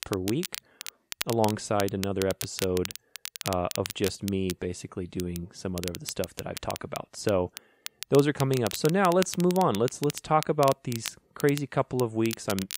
per week alongside another episode uh, of just me basically doing some other of the stuff that i talk about so those are coming up so now let's move on let's let's talk about these crazy couple of weeks i'm